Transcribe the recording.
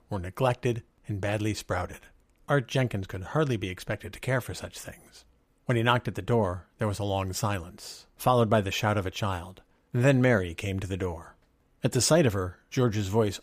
were neglected and badly sprouted. Art Jenkins could hardly be expected to care for such things. When he knocked at the door, there was a long silence, followed by the shout of a child. Then Mary came to the door. At the sight of her, George's voice